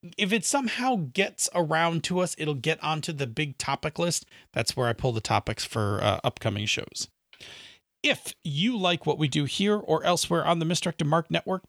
if it somehow gets around to us it'll get onto the big topic list that's where i pull the topics for uh, upcoming shows if you like what we do here or elsewhere on the misdirected mark network